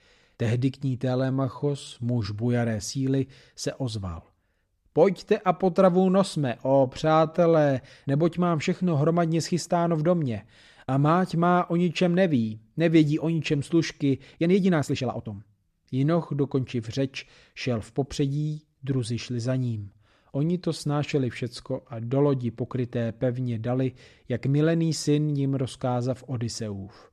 Tehdy k ní Télemachos, muž bujaré síly, se ozval. Pojďte a potravu nosme, o přátelé, neboť mám všechno hromadně schystáno v domě a máť má, o ničem neví nevědí o ničem služky, jen jediná slyšela o tom. Jinoch, dokončiv řeč, šel v popředí, druzi šli za ním. Oni to snášeli všecko a do lodi pokryté pevně dali, jak milený syn jim rozkázav Odiseův.